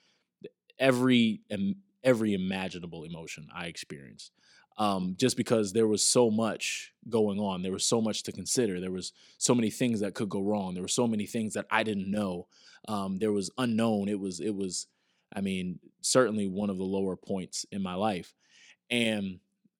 every imaginable emotion I experienced. Um, just because there was so much going on, there was so much to consider, there was so many things that could go wrong, there were so many things that I didn't know. Um, there was unknown. It was. It was. I mean, certainly one of the lower points in my life, and